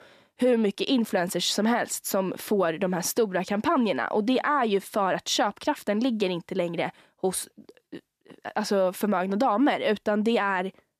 hur mycket influencers som helst som får de här stora kampanjerna. Och det är ju för att köpkraften ligger inte längre hos alltså förmögna damer. Utan det är